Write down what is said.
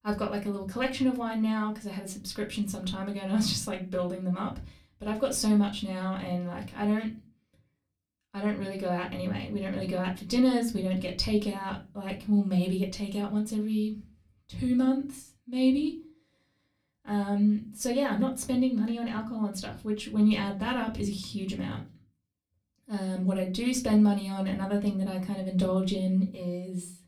I've got like a little collection of wine now, because I had a subscription some time ago and I was just like building them up. But I've got so much now and like I don't I don't really go out anyway. We don't really go out for dinners, we don't get takeout, like we'll maybe get takeout once every two months, maybe. Um so yeah, I'm not spending money on alcohol and stuff, which when you add that up is a huge amount. Um what I do spend money on, another thing that I kind of indulge in is